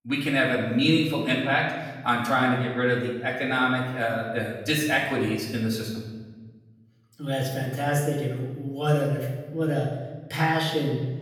we can have a meaningful impact on trying to get rid of the economic uh, uh, disequities in the system well that's fantastic and what a an, what a passion